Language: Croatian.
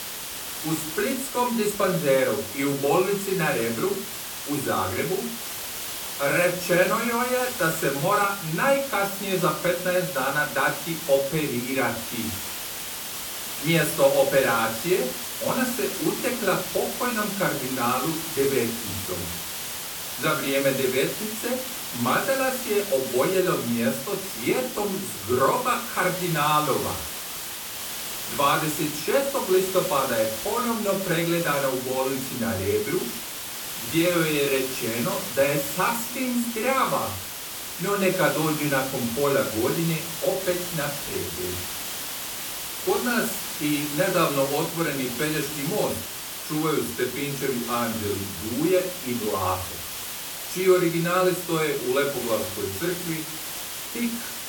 U Splitskom dispanzeru i u bolnici na Rebru u Zagrebu rečeno joj je da se mora najkasnije za 15 dana dati operirati. Mjesto operacije ona se utekla pokojnom kardinalu devetnicom. Za vrijeme devetnice mazala je oboljelo mjesto cvjetom z groba kardinalova. 26. listopada je ponovno pregledana u bolnici na Rebru, gdje joj je rečeno da je sasvim zdrava, no neka dođe nakon pola godine opet na pregled. Kod nas i nedavno otvoreni Pelješki most čuvaju Stepinčevi anđeli Duje i Vlaho čiji originali stoje u Lepoglavskoj crkvi, tik